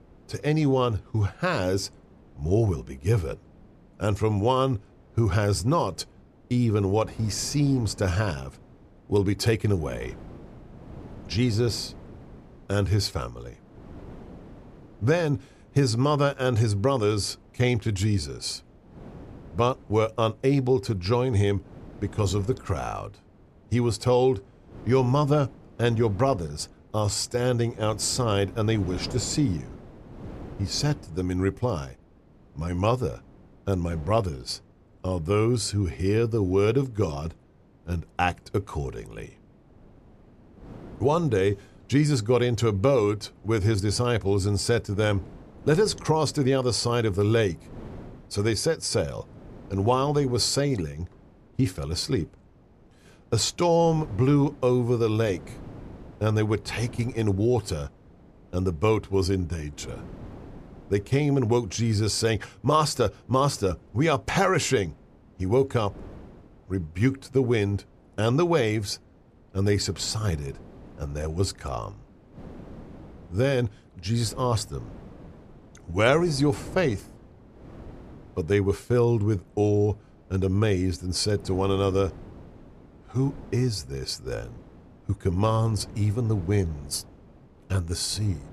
to one who has more will be given, and from one who has not even what he seems to have will be taken away. Jesus and his family. Then his mother and his brothers came to Jesus, but were unable to join him. Because of the crowd, he was told, Your mother and your brothers are standing outside and they wish to see you. He said to them in reply, My mother and my brothers are those who hear the word of God and act accordingly. One day, Jesus got into a boat with his disciples and said to them, Let us cross to the other side of the lake. So they set sail, and while they were sailing, he fell asleep. a storm blew over the lake, and they were taking in water, and the boat was in danger. They came and woke Jesus, saying, "Master, Master, we are perishing." He woke up, rebuked the wind and the waves, and they subsided, and there was calm. Then Jesus asked them, "Where is your faith?" But they were filled with awe and amazed and said to one another, "who is this, then, who commands even the winds and the sea,